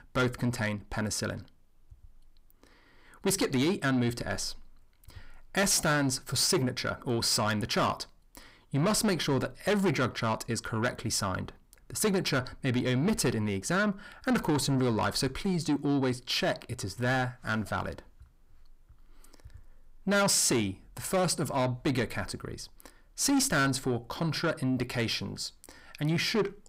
both contain penicillin. We skip the E and move to S. S stands for signature or sign the chart. You must make sure that every drug chart is correctly signed. The signature may be omitted in the exam and, of course, in real life, so please do always check it is there and valid. Now, C, the first of our bigger categories. C stands for contraindications, and you should